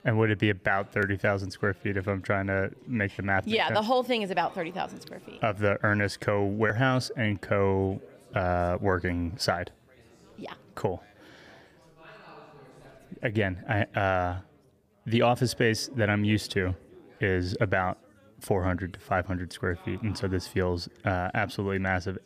and would it be about thirty thousand square feet? If I'm trying to make the math, make yeah, sense? the whole thing is about thirty thousand square feet of the Ernest Co. warehouse and co. Uh, working side. Yeah, cool. Again, I, uh, the office space that I'm used to is about four hundred to five hundred square feet, and so this feels uh, absolutely massive